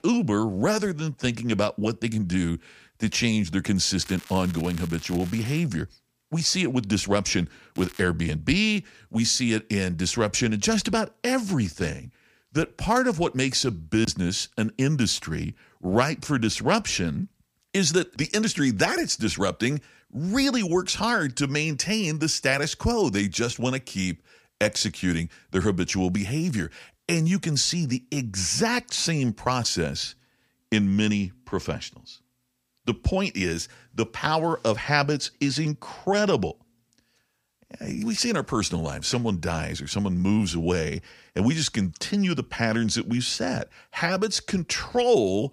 Uber rather than thinking about what they can do to change their consistent, ongoing, habitual behavior. We see it with disruption with Airbnb. We see it in disruption in just about everything. That part of what makes a business, an industry, ripe for disruption. Is that the industry that it's disrupting really works hard to maintain the status quo? They just want to keep executing their habitual behavior. And you can see the exact same process in many professionals. The point is, the power of habits is incredible. We see in our personal lives someone dies or someone moves away, and we just continue the patterns that we've set. Habits control